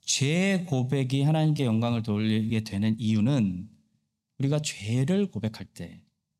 죄의 고백이 하나님께 영광을 돌리게 되는 이유는 우리가 죄를 고백할 때,